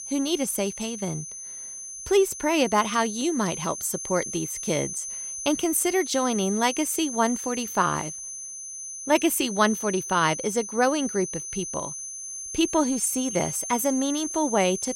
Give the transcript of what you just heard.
who need a safe haven. Please pray about how you might help support these kids and consider joining Legacy 145. Legacy 145 is a growing group of people, people who see this as a meaningful way to